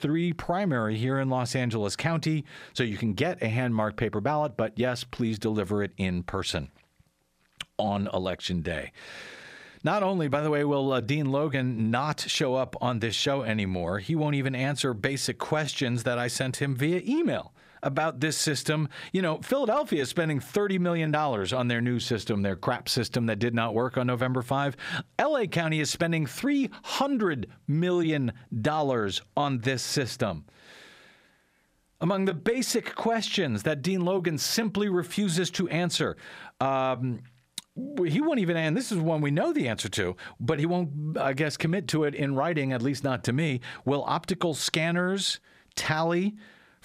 3 primary here in Los Angeles County so you can get a hand marked paper ballot. But yes, please deliver it in person on election day. Not only by the way will uh, Dean Logan not show up on this show anymore. He won't even answer basic questions that I sent him via email about this system. You know, Philadelphia is spending 30 million dollars on their new system, their crap system that did not work on November 5. LA County is spending 300 million dollars on this system. Among the basic questions that Dean Logan simply refuses to answer, um he won't even, and this is one we know the answer to, but he won't, I guess, commit to it in writing, at least not to me. Will optical scanners tally